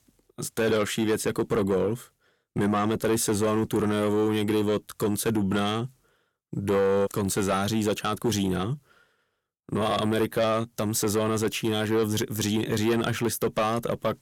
to je další věc jako pro golf. My máme tady sezónu turnajovou někdy od konce dubna do konce září, začátku října. No a Amerika, tam sezóna začíná, že jo, v, říj, v říjen až listopad a